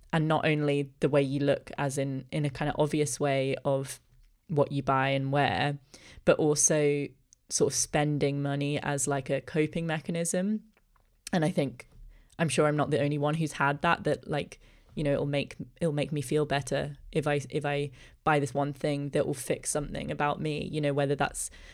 and not only the way you look as in, in a kind of obvious way of what you buy and wear but also sort of spending money as like a coping mechanism and I think I'm sure I'm not the only one who's had that that like you know it'll make it'll make me feel better if I if I this one thing that will fix something about me, you know, whether that's